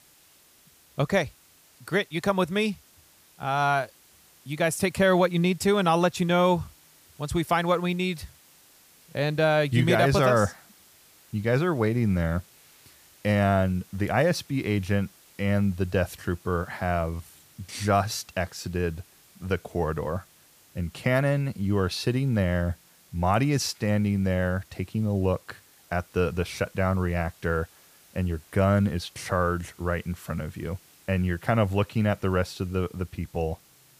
Okay, Grit, you come with me. Uh, you guys take care of what you need to, and I'll let you know once we find what we need. And uh you, you meet guys up with are us? you guys are waiting there. And the ISB agent and the death trooper have just exited the corridor. And Canon, you are sitting there. Madi is standing there taking a look at the, the shutdown reactor, and your gun is charged right in front of you. And you're kind of looking at the rest of the, the people.